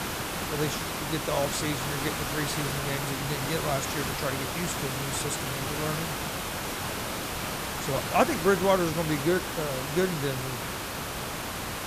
at least you get the offseason you're getting the preseason games that you didn't get last year to try to get used to the new system you were learning. Uh, so I think Bridgewater is going to be good, uh, good in Denver.